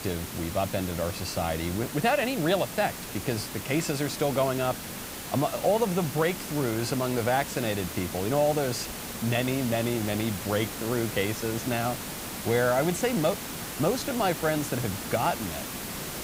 We've upended our society without any real effect because the cases are still going up. All of the breakthroughs among the vaccinated people, you know, all those many, many, many breakthrough cases now. Where I would say mo- most of my friends that have gotten it